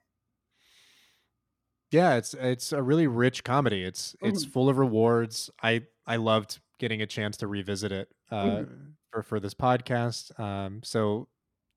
Yeah, it's—it's it's a really rich comedy. It's—it's it's full of rewards. I—I I loved getting a chance to revisit it uh, mm-hmm. for for this podcast. Um So,